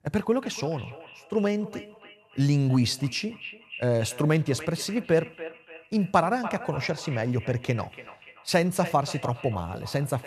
è per quello che sono, strumenti linguistici, eh, strumenti espressivi per imparare anche a conoscersi meglio perché no senza farsi troppo male senza